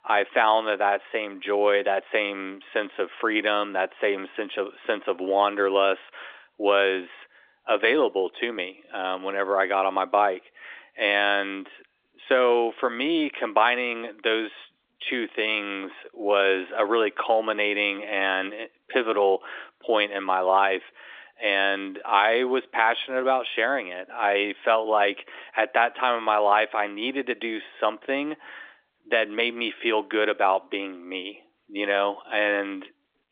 i found that that same joy that same sense of freedom that same sense of, sense of wanderlust was available to me um, whenever I got on my bike. And so for me, combining those two things was a really culminating and pivotal point in my life. And I was passionate about sharing it. I felt like at that time in my life, I needed to do something that made me feel good about being me, you know? And